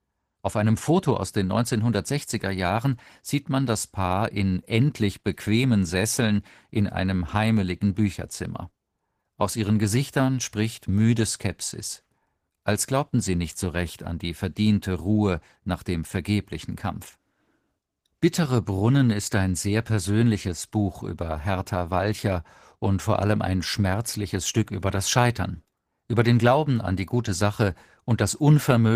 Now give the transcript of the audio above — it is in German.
Auf einem Foto aus den 1960er Jahren sieht man das Paar in endlich bequemen Sesseln in einem heimeligen Bücherzimmer. Aus ihren Gesichtern spricht müde Skepsis, als glaubten sie nicht so recht an die verdiente Ruhe nach dem vergeblichen Kampf. Bittere Brunnen ist ein sehr persönliches Buch über Hertha Walcher und vor allem ein schmerzliches Stück über das Scheitern, über den Glauben an die gute Sache und das